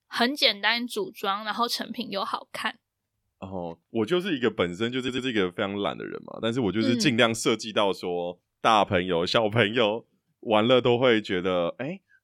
很简单组装，然后成品又好看。哦，我就是一个本身就是一个非常懒的人嘛，但是我就是尽量设计到说大朋友小朋友玩了都会觉得哎、欸